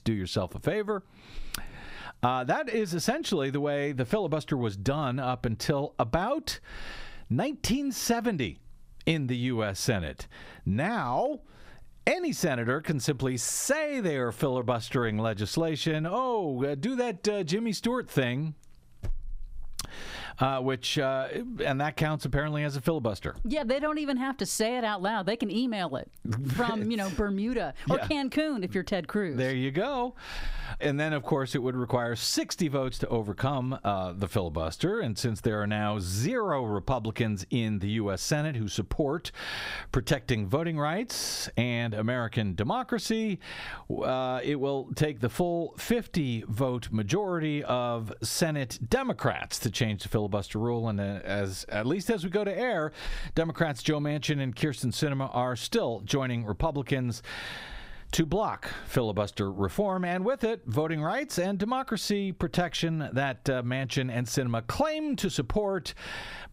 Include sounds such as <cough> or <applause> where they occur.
do yourself a favor. Uh, that is essentially the way the filibuster was done up until about 1970 in the u.s. senate. now, any senator can simply say they're filibustering legislation. oh, uh, do that uh, jimmy stewart thing, uh, which, uh, and that counts, apparently, as a filibuster. yeah, they don't even have to say it out loud. they can email it from, <laughs> you know, bermuda or yeah. cancun, if you're ted cruz. there you go. And then, of course, it would require 60 votes to overcome uh, the filibuster. And since there are now zero Republicans in the U.S. Senate who support protecting voting rights and American democracy, uh, it will take the full 50-vote majority of Senate Democrats to change the filibuster rule. And as at least as we go to air, Democrats Joe Manchin and Kirsten Sinema are still joining Republicans to block filibuster reform and with it voting rights and democracy protection that uh, mansion and cinema claim to support,